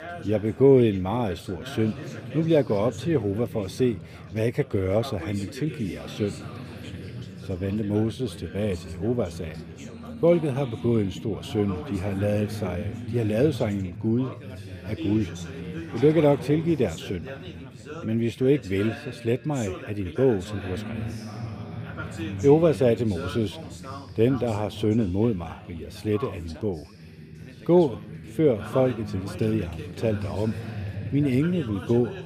Jeg har begået en meget stor synd. Nu vil jeg gå op til Jehova for at se, hvad jeg kan gøre, så han vil tilgive jeres synd. Så vendte Moses tilbage til Jehova og sagde, Folket har begået en stor synd. De har lavet sig, de har lavet sig en gud af guld. Vil du ikke nok tilgive deres synd? Men hvis du ikke vil så slet mig af din bog som du har skrevet. Jehova sagde til Moses: Den der har syndet mod mig, vil jeg slette af min bog. Gå, før folket til det sted jeg har fortalt dig om. Min engel vil gå